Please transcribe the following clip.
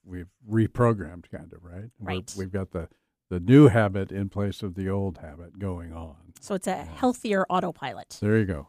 we've reprogrammed kind of, right? right. We've got the the new habit in place of the old habit going on. So it's a healthier yeah. autopilot. There you go.